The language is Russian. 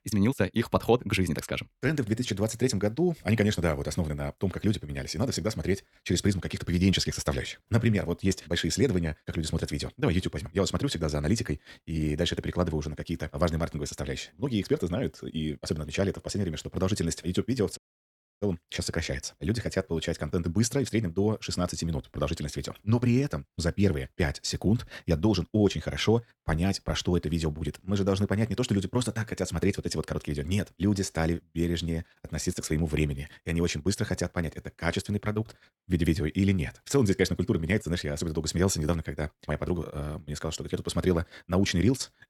изменился их подход к жизни, так скажем? Тренды в 2023 году, они, конечно, да, вот основаны на том, как люди поменялись. И надо всегда смотреть через призму каких-то поведенческих составляющих. Например, вот есть большие исследования, как люди смотрят видео. Давай YouTube возьмем. Я вот смотрю всегда за аналитикой и дальше это перекладываю уже на какие-то важные маркетинговые составляющие. Многие эксперты знают, и особенно отмечали это в последнее время, что продолжительность YouTube видео в целом... Сейчас сокращается. Люди хотят получать контент быстро и в среднем до 16 минут продолжительность видео. Но при этом за первые 5 секунд я должен очень хорошо понять, про что это видео будет. Мы же должны понять не то, что люди просто так хотят смотреть вот эти вот короткие видео. Нет. Люди стали бережнее относиться к своему времени. И они очень быстро хотят понять, это качественный продукт в виде видео или нет. В целом здесь, конечно, культура меняется, знаешь, я особенно долго смеялся недавно, когда моя подруга э, мне сказала, что говорит, я тут посмотрела научный рилс,